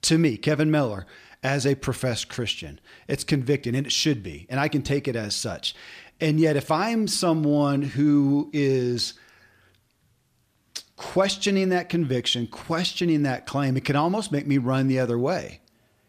to me, Kevin Miller, as a professed Christian. It's convicting, and it should be, and I can take it as such. And yet, if I'm someone who is questioning that conviction, questioning that claim, it can almost make me run the other way